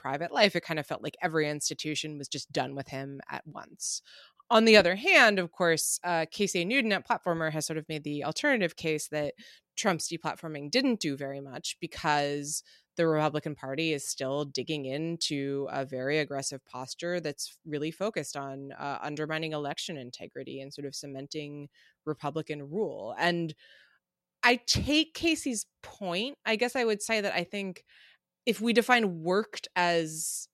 life. It kind of felt like every institution was just done with him at once. On the other hand, of course, uh, Casey Newton at Platformer has sort of made the alternative case that Trump's deplatforming didn't do very much because the Republican Party is still digging into a very aggressive posture that's really focused on uh, undermining election integrity and sort of cementing Republican rule. And I take Casey's point. I guess I would say that I think if we define worked as,